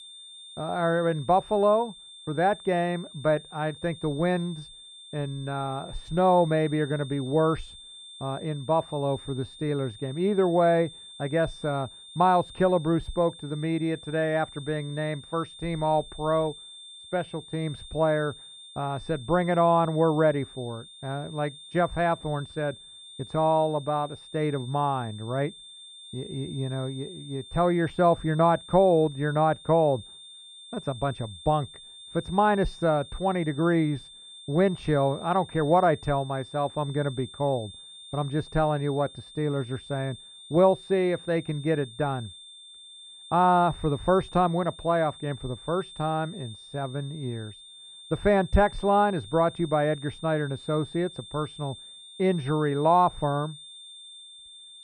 or in Buffalo for that game, but I think the winds and uh, snow maybe are going to be worse uh, in Buffalo for the Steelers game. Either way, I guess uh, Miles Killebrew spoke to the media today after being named first team All Pro special teams player. Uh, said bring it on we're ready for it uh, like jeff hathorn said it's all about a state of mind right you, you, you know you, you tell yourself you're not cold you're not cold that's a bunch of bunk if it's minus uh, 20 degrees wind chill i don't care what i tell myself i'm gonna be cold but i'm just telling you what the steelers are saying we'll see if they can get it done uh, for the first time win a playoff game for the first time in seven years the fan text line is brought to you by Edgar Snyder & Associates, a personal injury law firm